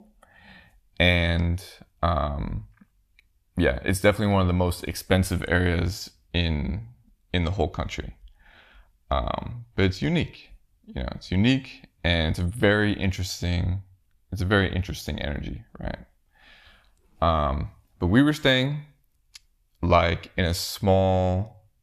And, um, yeah, it's definitely one of the most expensive areas in, in the whole country. Um, but it's unique. You know, it's unique and it's a very interesting, it's a very interesting energy, right? Um, but we were staying. Like in a small,